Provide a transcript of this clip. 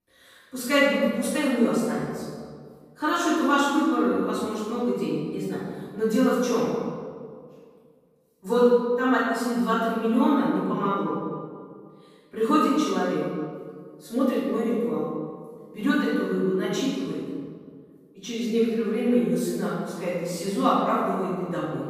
пускай будет, пускай у нее останется. Хорошо, это ваш выбор, у вас, может, много денег, не знаю. Но дело в чем? Вот там отнесли 2-3 миллиона, не помогло. Приходит человек, смотрит мой ритуал, берет эту рыбу, начитывает, и через некоторое время ее сына отпускает из СИЗО, оправдывает и домой.